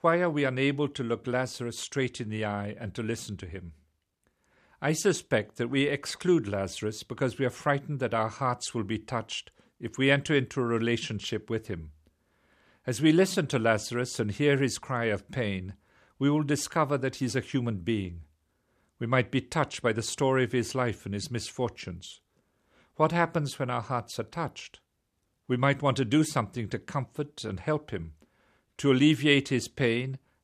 Why are we unable to look Lazarus straight in the eye and to listen to him? I suspect that we exclude Lazarus because we are frightened that our hearts will be touched if we enter into a relationship with him. As we listen to Lazarus and hear his cry of pain, we will discover that he is a human being. We might be touched by the story of his life and his misfortunes. What happens when our hearts are touched? We might want to do something to comfort and help him, to alleviate his pain,